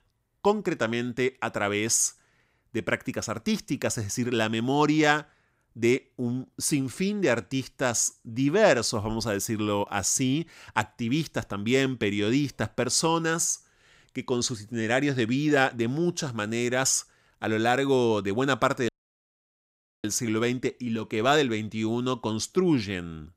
concretamente a través de prácticas artísticas, es decir, la memoria de un sinfín de artistas diversos, vamos a decirlo así, activistas también, periodistas, personas que con sus itinerarios de vida, de muchas maneras, a lo largo de buena parte del siglo XX y lo que va del XXI, construyen